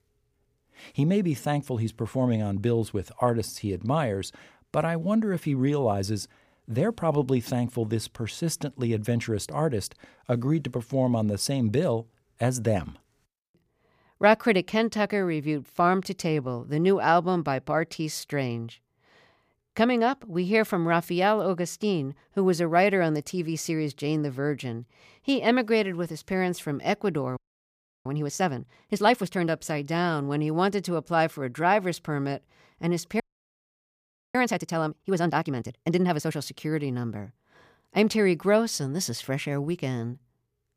He may be thankful he's performing on bills with artists he admires, but I wonder if he realizes. They're probably thankful this persistently adventurous artist agreed to perform on the same bill as them. Rock critic Ken Tucker reviewed Farm to Table, the new album by Bartice Strange. Coming up, we hear from Rafael Augustine, who was a writer on the TV series Jane the Virgin. He emigrated with his parents from Ecuador when he was seven. His life was turned upside down when he wanted to apply for a driver's permit, and his parents had to tell him. He was undocumented and didn't have a social security number. I'm Terry Gross, and this is Fresh Air Weekend.